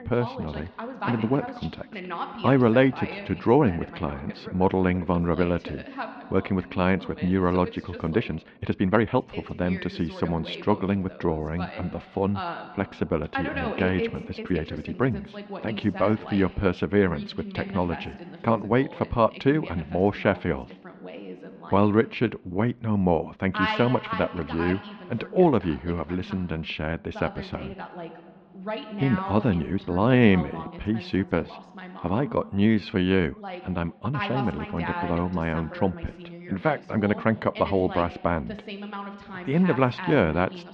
personally and in the work context. I related to drawing with clients modeling vulnerability. Working with clients with neurological conditions, it has been very helpful for them to see someone struggling with drawing and the fun, flexibility, and engagement this creativity brings. Thank you both for your perseverance with technology. Can't wait for part two and more Sheffield. Well, Richard, wait no more. Thank you so much for that review and to all of you who have listened and shared this episode. In other news, blimey, P-Supers, have I got news for you? And I'm unashamedly going to blow my own trumpet. In fact, I'm going to crank up the whole brass band. At the end of last year, that's